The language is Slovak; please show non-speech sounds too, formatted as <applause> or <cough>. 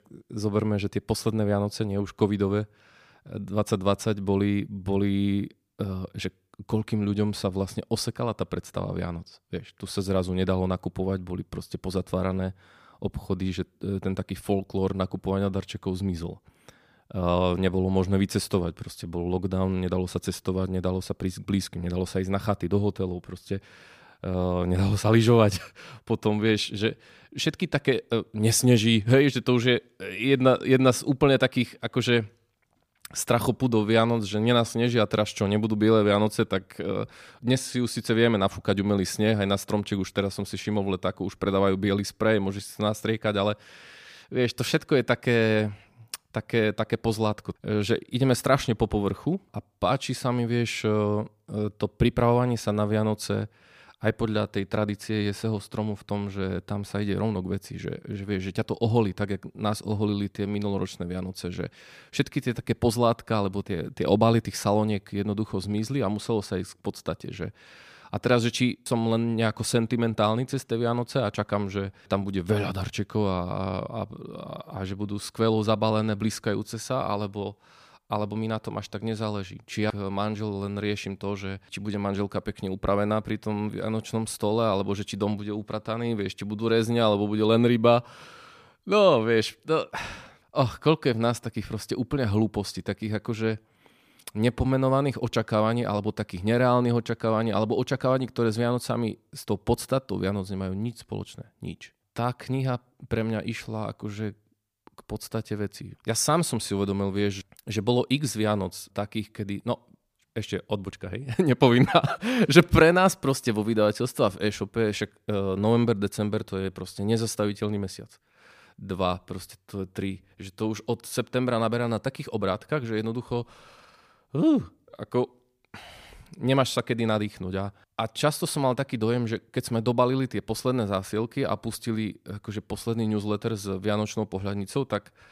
zoberme, že tie posledné Vianoce, nie už covidové, 2020 boli, boli, že koľkým ľuďom sa vlastne osekala tá predstava Vianoc, vieš, tu sa zrazu nedalo nakupovať, boli proste pozatvárané obchody, že ten taký folklór nakupovania darčekov zmizol. Uh, nebolo možné vycestovať proste bol lockdown, nedalo sa cestovať nedalo sa prísť k blízkym, nedalo sa ísť na chaty do hotelov uh, nedalo sa lyžovať <laughs> potom vieš, že všetky také uh, nesneží, hej, že to už je jedna, jedna z úplne takých akože strachopudov Vianoc že nenasneží a teraz čo, nebudú biele Vianoce tak uh, dnes si ju síce vieme nafúkať umelý sneh, aj na stromček už teraz som si šimoval, takú tak už predávajú biely spray môžeš si nastriekať, ale vieš, to všetko je také Také, také pozlátko, že ideme strašne po povrchu a páči sa mi vieš, to pripravovanie sa na Vianoce, aj podľa tej tradície Jesého stromu v tom, že tam sa ide rovno k veci, že, že, vieš, že ťa to oholí, tak jak nás oholili tie minuloročné Vianoce, že všetky tie také pozlátka, alebo tie, tie obaly tých salonek jednoducho zmizli a muselo sa ísť v podstate, že a teraz, že či som len nejako sentimentálny cez tie Vianoce a čakám, že tam bude veľa darčekov a, a, a, a, a že budú skvelo zabalené, blízkajúce sa, alebo, alebo mi na tom až tak nezáleží. Či ja manžel len riešim to, že či bude manželka pekne upravená pri tom Vianočnom stole, alebo že či dom bude uprataný, vieš, či budú rezňa, alebo bude len ryba. No, vieš, to... oh, koľko je v nás takých proste úplne hlúpostí, takých akože nepomenovaných očakávaní alebo takých nereálnych očakávaní alebo očakávaní, ktoré s Vianocami s tou podstatou Vianoc nemajú nič spoločné. Nič. Tá kniha pre mňa išla akože k podstate veci. Ja sám som si uvedomil, vieš, že bolo x Vianoc takých, kedy... No, ešte odbočka, hej, nepovinná. že pre nás proste vo vydavateľstve v e-shope však uh, november, december, to je proste nezastaviteľný mesiac. Dva, proste tri. Že to už od septembra naberá na takých obrátkach, že jednoducho Uh. Ako nemáš sa kedy nadýchnuť. A často som mal taký dojem, že keď sme dobalili tie posledné zásielky a pustili akože posledný newsletter s Vianočnou pohľadnicou, tak,